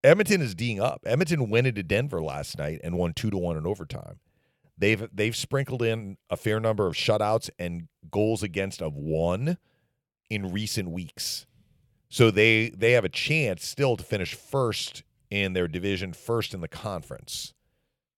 Edmonton is D up. Edmonton went into Denver last night and won two to one in overtime. They've they've sprinkled in a fair number of shutouts and goals against of one in recent weeks. So they they have a chance still to finish first in their division, first in the conference.